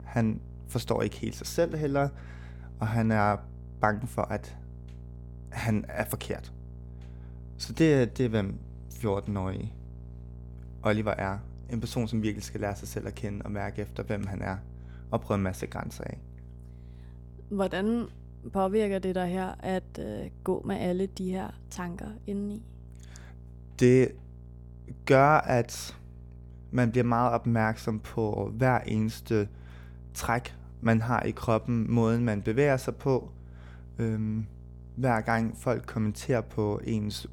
Han forstår ikke helt sig selv Heller Og han er bange for at Han er forkert Så det, det er hvem 14-årige Oliver er en person, som virkelig skal lære sig selv at kende og mærke efter, hvem han er, og prøve en masse grænser af. Hvordan påvirker det dig her, at øh, gå med alle de her tanker indeni? Det gør, at man bliver meget opmærksom på hver eneste træk, man har i kroppen, måden man bevæger sig på. Øhm, hver gang folk kommenterer på ens